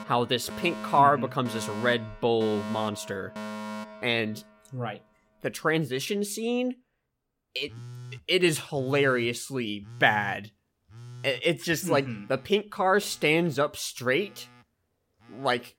How this pink car mm-hmm. becomes this red bull monster. And right. The transition scene it it is hilariously bad. It's just mm-hmm. like the pink car stands up straight like